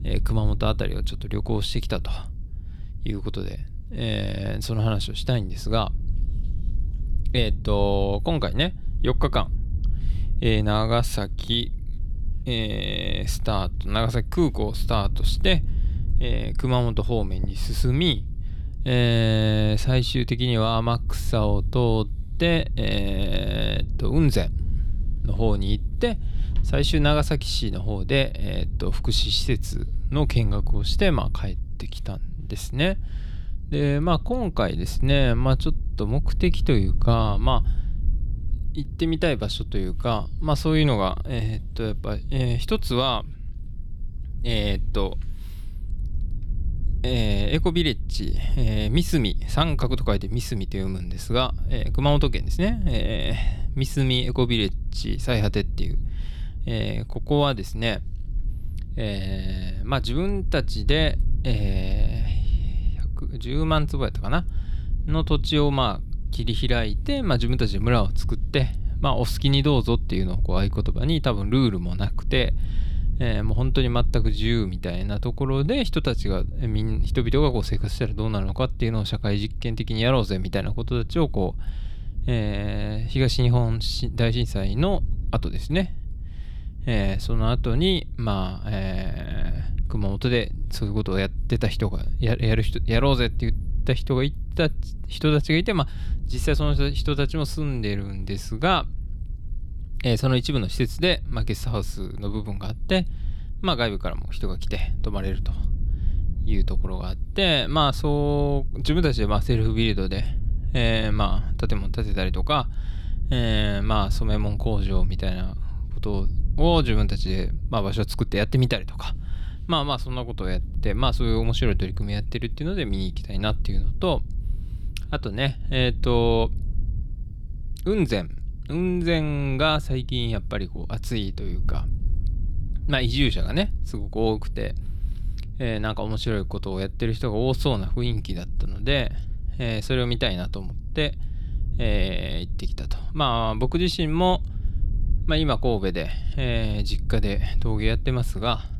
えー、熊本辺りをちょっと旅行してきたということで、えー、その話をしたいんですがえっ、ー、と今回ね4日間、えー、長崎、えー、スタート長崎空港をスタートして、えー、熊本方面に進み、えー、最終的には天草を通ってえっと雲仙の方に行って最終長崎市の方で福祉施設の見学をして帰ってきたんですね。でまあ今回ですねちょっと目的というかまあ行ってみたい場所というかまあそういうのがえっとやっぱり一つはえっとえー、エコビレッジ、えー、三,三角と書いて三角と読むんですが、えー、熊本県ですね、えー、三角エコビレッジ最果てっていう、えー、ここはですね、えー、まあ自分たちで、えー、10万坪やったかなの土地をまあ切り開いて、まあ、自分たちで村を作って、まあ、お好きにどうぞっていうのをこう合言葉に多分ルールもなくてえー、もう本当に全く自由みたいなところで人たちが人々がこう生活したらどうなるのかっていうのを社会実験的にやろうぜみたいなことたちをこうえ東日本大震災のあとですねえその後にまあえ熊本でそういうことをやってた人がや,る人やろうぜって言った人がいた人たちがいてまあ実際その人たちも住んでるんですがえー、その一部の施設で、まあ、ゲストハウスの部分があって、まあ、外部からも人が来て泊まれるというところがあって、まあ、そう、自分たちで、まあ、セルフビルドで、えー、まあ、建物建てたりとか、えー、まあ、染め物工場みたいなことを自分たちで、まあ、場所を作ってやってみたりとか、まあまあ、そんなことをやって、まあ、そういう面白い取り組みをやってるっていうので見に行きたいなっていうのと、あとね、えっ、ー、と、雲仙。雲仙が最近やっぱりこう暑いというかまあ移住者がねすごく多くてえー、なんか面白いことをやってる人が多そうな雰囲気だったのでえー、それを見たいなと思ってええー、行ってきたとまあ僕自身もまあ今神戸でええー、実家で陶芸やってますが